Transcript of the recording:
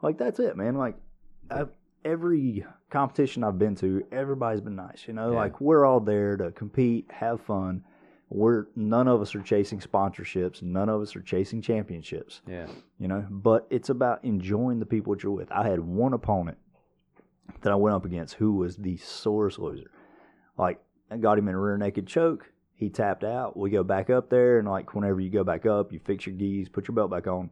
like that's it, man. Like I've, every competition I've been to, everybody's been nice. You know, yeah. like we're all there to compete, have fun. We're none of us are chasing sponsorships, none of us are chasing championships. Yeah, you know, but it's about enjoying the people that you're with. I had one opponent that I went up against, who was the sorest loser. Like I got him in a rear naked choke. He tapped out. We go back up there. And like, whenever you go back up, you fix your geese, put your belt back on.